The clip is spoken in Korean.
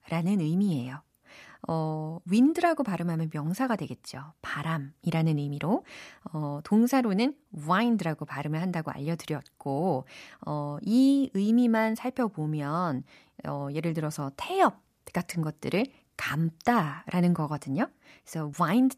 라는 의미예요. 어, wind라고 발음하면 명사가 되겠죠. 바람이라는 의미로 어, 동사로는 wind라고 발음을 한다고 알려드렸고 어, 이 의미만 살펴보면 어, 예를 들어서 태엽 같은 것들을 감다라는 거거든요. 그래서 wind